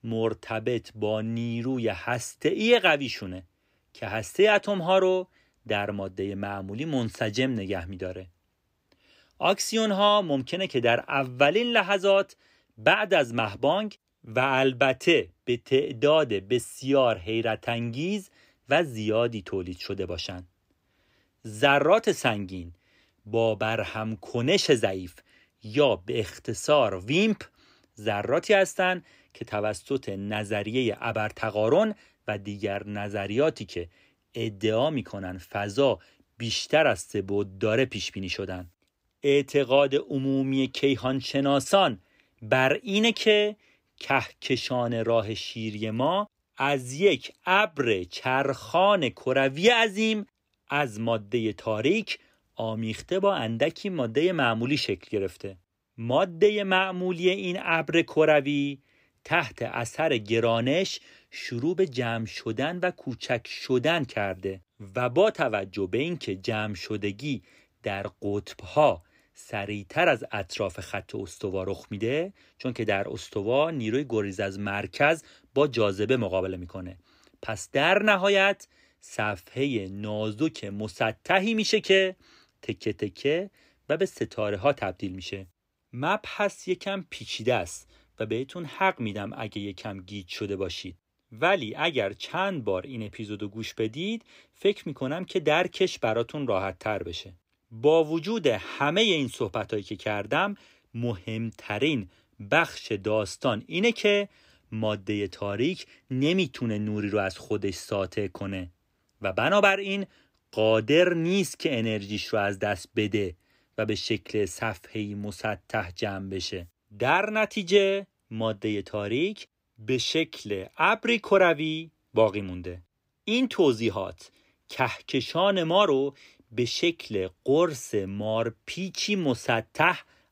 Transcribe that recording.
مرتبط با نیروی هستهای قویشونه که هسته اتم ها رو در ماده معمولی منسجم نگه میداره آکسیون ها ممکنه که در اولین لحظات بعد از مهبانگ و البته به تعداد بسیار حیرت انگیز و زیادی تولید شده باشن. ذرات سنگین با برهم کنش ضعیف یا به اختصار ویمپ ذراتی هستند که توسط نظریه ابرتقارن و دیگر نظریاتی که ادعا میکنند فضا بیشتر از سه بود داره پیش بینی شدن اعتقاد عمومی کیهان شناسان بر اینه که کهکشان راه شیری ما از یک ابر چرخان کروی عظیم از ماده تاریک آمیخته با اندکی ماده معمولی شکل گرفته ماده معمولی این ابر کروی تحت اثر گرانش شروع به جمع شدن و کوچک شدن کرده و با توجه به اینکه جمع شدگی در قطبها سریعتر از اطراف خط استوا رخ میده چون که در استوا نیروی گریز از مرکز با جاذبه مقابله میکنه پس در نهایت صفحه نازک مسطحی میشه که تکه تکه و به ستاره ها تبدیل میشه مبحث یکم پیچیده است و بهتون حق میدم اگه یکم گیج شده باشید ولی اگر چند بار این اپیزود گوش بدید فکر میکنم که درکش براتون راحت تر بشه با وجود همه این صحبت که کردم مهمترین بخش داستان اینه که ماده تاریک نمیتونه نوری رو از خودش ساطع کنه و بنابراین قادر نیست که انرژیش رو از دست بده و به شکل صفحه مسطح جمع بشه در نتیجه ماده تاریک به شکل ابری کروی باقی مونده این توضیحات کهکشان ما رو به شکل قرص مارپیچی مسطح